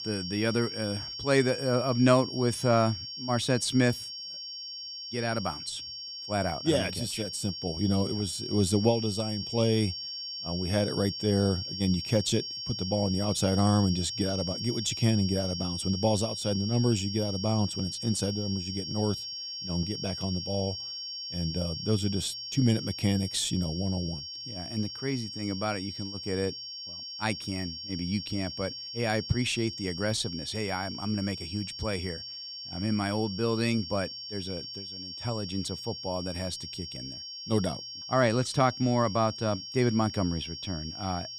the the other uh, play the, uh, of note with uh, Marset Smith, get out of bounds, flat out. Yeah, I it's just it. that simple. You know, it yeah. was it was a well-designed play. Uh, we had it right there. Again, you catch it, you put the ball in the outside arm, and just get out of get what you can and get out of bounds. When the ball's outside the numbers, you get out of bounds. When it's inside the numbers, you get north. You know, and get back on the ball. And uh, those are just two-minute mechanics. You know, one-on-one. Yeah, and the crazy thing about it, you can look at it. Well, I can. Maybe you can't. But hey, I appreciate the aggressiveness. Hey, I'm I'm going to make a huge play here. I'm in my old building, but there's a there's an intelligence of football that has to kick in there. No doubt. All right, let's talk more about uh, David Montgomery's return. Uh,